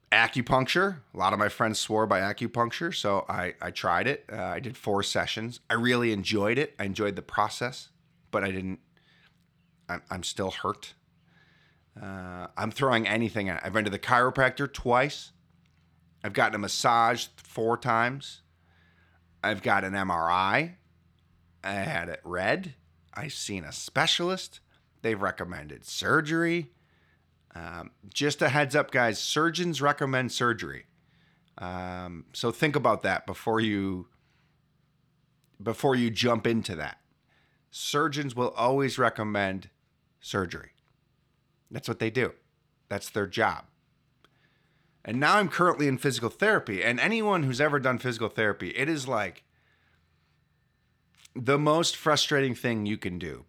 Acupuncture. A lot of my friends swore by acupuncture. So I, I tried it. Uh, I did four sessions. I really enjoyed it, I enjoyed the process. But I didn't. I'm still hurt. Uh, I'm throwing anything. At it. I've been to the chiropractor twice. I've gotten a massage four times. I've got an MRI. I had it read. I've seen a specialist. They've recommended surgery. Um, just a heads up, guys. Surgeons recommend surgery. Um, so think about that before you before you jump into that. Surgeons will always recommend surgery. That's what they do, that's their job. And now I'm currently in physical therapy. And anyone who's ever done physical therapy, it is like the most frustrating thing you can do